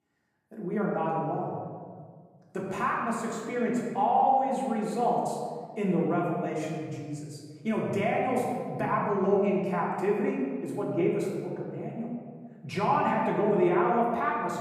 that we are not alone. The Patmos experience always results in the revelation of Jesus. You know, Daniel's Babylonian captivity is what gave us the book of Daniel. John had to go to the island of Patmos